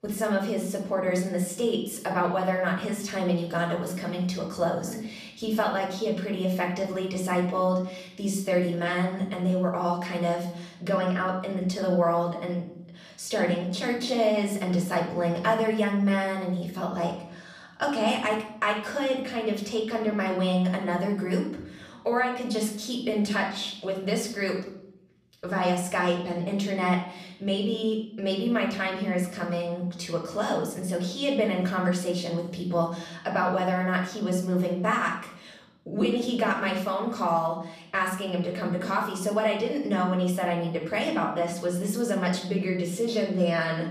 with some of his supporters in the States about whether or not his time in Uganda was coming to a close. Mm-hmm. He felt like he had pretty effectively discipled these 30 men, and they were all kind of going out into the world and starting churches and discipling other young men and he felt like, okay, I I could kind of take under my wing another group, or I could just keep in touch with this group via Skype and internet. Maybe, maybe my time here is coming to a close. And so he had been in conversation with people about whether or not he was moving back when he got my phone call asking him to come to coffee. So, what I didn't know when he said, I need to pray about this was this was a much bigger decision than,